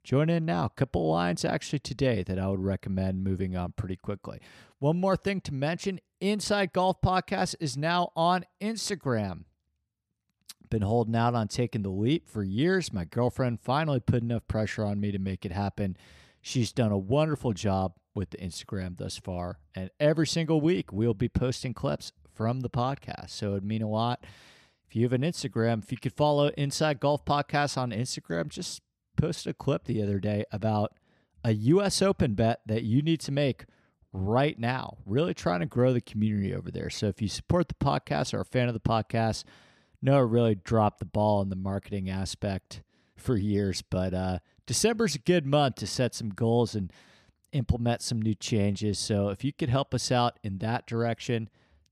Join in now. A couple of lines actually today that I would recommend moving on pretty quickly. One more thing to mention. Inside Golf Podcast is now on Instagram. Been holding out on taking the leap for years. My girlfriend finally put enough pressure on me to make it happen. She's done a wonderful job with the instagram thus far and every single week we'll be posting clips from the podcast so it'd mean a lot if you have an instagram if you could follow inside golf podcast on instagram just post a clip the other day about a us open bet that you need to make right now really trying to grow the community over there so if you support the podcast or are a fan of the podcast Noah really dropped the ball in the marketing aspect for years but uh december's a good month to set some goals and Implement some new changes. So, if you could help us out in that direction,